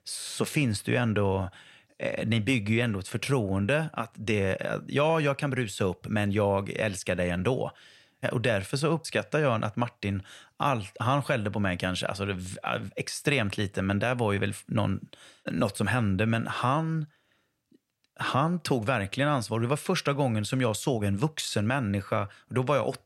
så finns det ju ändå, eh, ni bygger ju ändå ett förtroende. att det, Ja, jag kan brusa upp, men jag älskar dig ändå. Eh, och därför så uppskattar jag att Martin, all, han skällde på mig kanske, alltså det, extremt lite, men där var ju väl någon, något som hände. Men han, han tog verkligen ansvar. Det var första gången som jag såg en vuxen människa, då var jag